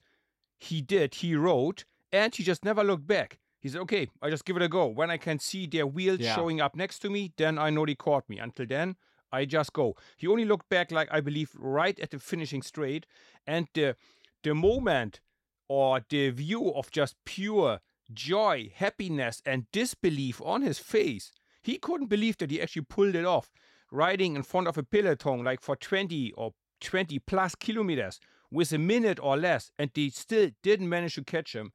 he did. He wrote and he just never looked back. He said, Okay, I just give it a go. When I can see their wheels yeah. showing up next to me, then I know they caught me. Until then. I just go. He only looked back, like I believe, right at the finishing straight, and the the moment or the view of just pure joy, happiness, and disbelief on his face. He couldn't believe that he actually pulled it off, riding in front of a peloton like for 20 or 20 plus kilometers with a minute or less, and they still didn't manage to catch him.